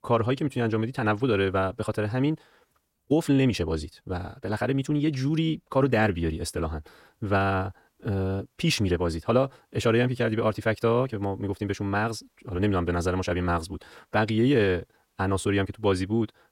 کارهایی که میتونی انجام بدی تنوع داره و به خاطر همین قفل نمیشه بازید و بالاخره میتونی یه جوری کارو در بیاری اصطلاحا و پیش میره بازید حالا اشاره هم که کردی به ها که ما میگفتیم بهشون مغز حالا نمیدونم به نظر ما شبیه مغز بود بقیه عناصری هم که تو بازی بود